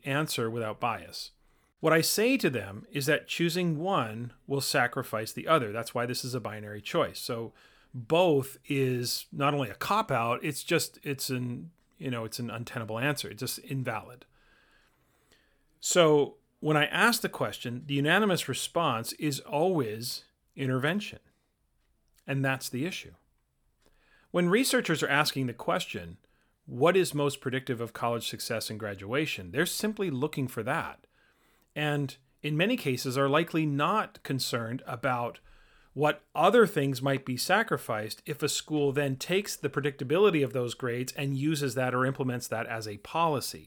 answer without bias what i say to them is that choosing one will sacrifice the other that's why this is a binary choice so both is not only a cop out it's just it's an you know it's an untenable answer it's just invalid so when i ask the question the unanimous response is always intervention and that's the issue when researchers are asking the question what is most predictive of college success and graduation they're simply looking for that and in many cases are likely not concerned about what other things might be sacrificed if a school then takes the predictability of those grades and uses that or implements that as a policy?